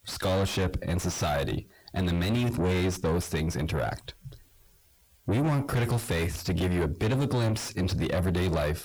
scholarship and society and the many ways those things interact we want Critical Faith to give you a bit of a glimpse into the everyday life